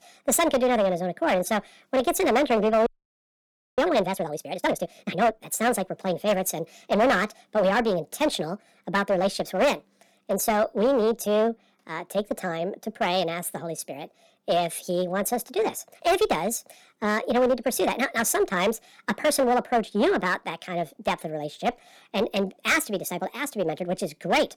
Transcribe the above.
the son could do nothing on his own accord and so when it gets into mentoring people, we only want to invest where the Holy Spirit is telling us to. Now I know that sounds like we're playing favorites, and and we're not, but we are being intentional about the relationships we're in, and so we need to uh, take the time to pray and ask the Holy Spirit if He wants us to do this, and if He does, uh, you know we need to pursue that. Now, now sometimes. A person will approach you about that kind of depth of relationship and, and ask to be discipled, ask to be mentored, which is great.